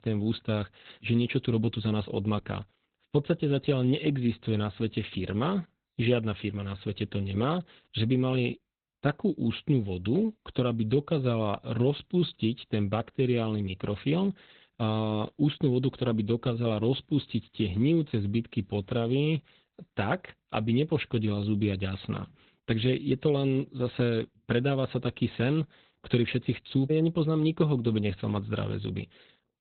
v ústach, že niečo tú robotu za nás odmaká. V podstate zatiaľ neexistuje na svete firma, žiadna firma na svete to nemá, že by mali takú ústnu vodu, ktorá by dokázala rozpustiť ten bakteriálny mikrofilm, a ústnu vodu, ktorá by dokázala rozpustiť tie hnívce zbytky potravy tak, aby nepoškodila zuby a ďasná. Takže je to len zase, predáva sa taký sen, ktorý všetci chcú. Ja nepoznám nikoho, kto by nechcel mať zdravé zuby